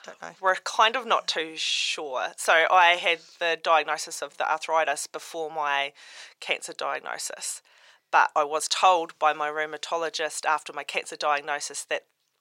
know. We're kind of not yeah. too sure. So I had the diagnosis of the arthritis before my cancer diagnosis, but I was told by my rheumatologist after my cancer diagnosis that